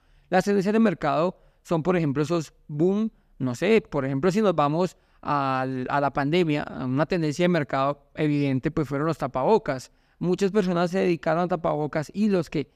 Las tendencias de mercado... Son, por ejemplo, esos boom, no sé, por ejemplo, si nos vamos a, a la pandemia, una tendencia de mercado evidente, pues fueron los tapabocas. Muchas personas se dedicaron a tapabocas y los que